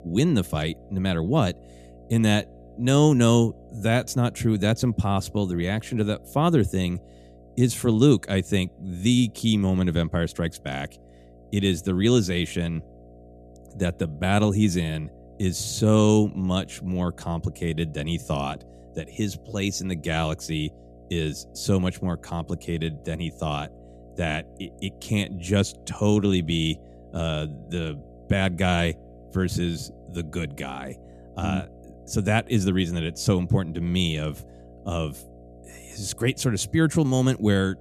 win the fight, no matter what. In that, no, no, that's not true. That's impossible. The reaction to that father thing is for Luke, I think, the key moment of Empire Strikes Back. It is the realization that the battle he's in. Is so much more complicated than he thought that his place in the galaxy is so much more complicated than he thought that it, it can't just totally be uh, the bad guy versus the good guy. Mm. Uh, so that is the reason that it's so important to me of, of his great sort of spiritual moment where he,